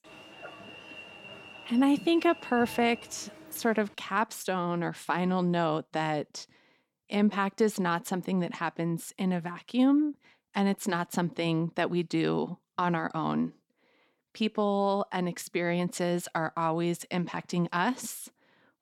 And I think a perfect sort of capstone or final note that impact is not something that happens in a vacuum and it's not something that we do on our own. People and experiences are always impacting us.